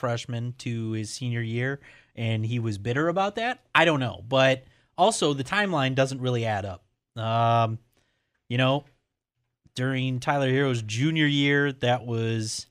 to his senior year, and he was bitter about that. I don't know, but also the timeline doesn't really add up. Um, you know, during Tyler Hero's junior year, that was